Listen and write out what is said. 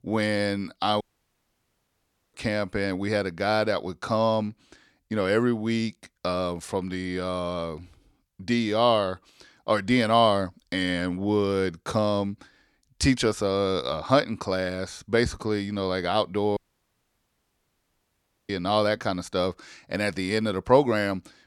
when I camp, and we had a guy that would come, you know, every week uh, from the uh, DR or D.N.R. and would come teach us a, a hunting class. Basically, you know, like outdoors and all that kind of stuff. And at the end of the program,